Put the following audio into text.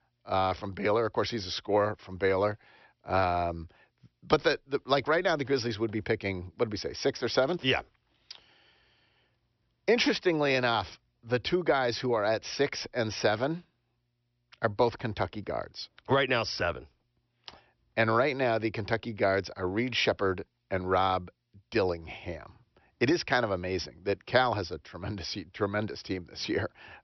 uh, from baylor of course he's a scorer from baylor um, but the, the, like right now the grizzlies would be picking what did we say sixth or seventh yeah interestingly enough the two guys who are at six and seven are both kentucky guards right now seven and right now the kentucky guards are reed shepard and rob dillingham it is kind of amazing that Cal has a tremendous, tremendous team this year